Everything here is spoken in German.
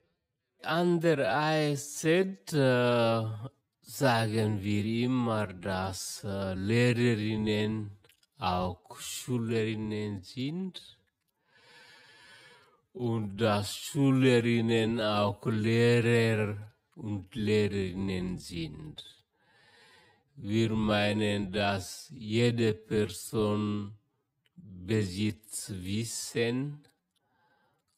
An der ASZ äh, sagen wir immer, dass äh, Lehrerinnen auch Schülerinnen sind und dass Schülerinnen auch Lehrer und Lehrerinnen sind. Wir meinen, dass jede Person besitzt Wissen